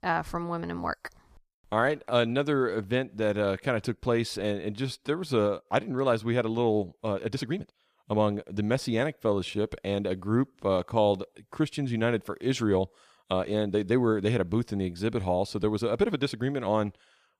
uh, from Women in Work. All right, another event that uh, kind of took place, and, and just there was a I didn't realize we had a little uh, a disagreement among the Messianic Fellowship and a group uh, called Christians United for Israel. Uh, and they, they were they had a booth in the exhibit hall, so there was a, a bit of a disagreement on